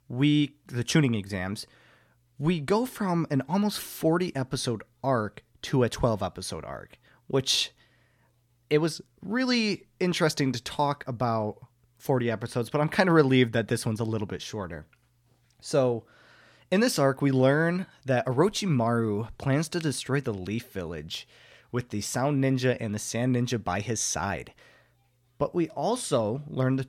we the tuning exams, we go from an almost forty-episode arc to a twelve-episode arc. Which it was really interesting to talk about 40 episodes, but I'm kinda of relieved that this one's a little bit shorter. So in this arc we learn that Orochimaru plans to destroy the Leaf Village with the Sound Ninja and the Sand Ninja by his side. But we also learn the